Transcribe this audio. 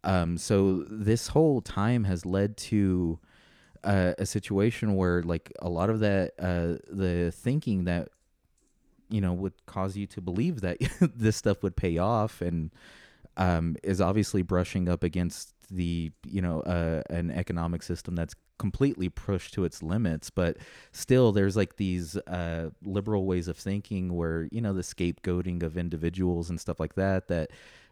um, so this whole time has led to uh, a situation where like a lot of that uh, the thinking that you know would cause you to believe that this stuff would pay off and um, is obviously brushing up against the you know uh, an economic system that's completely pushed to its limits but still there's like these uh liberal ways of thinking where you know the scapegoating of individuals and stuff like that that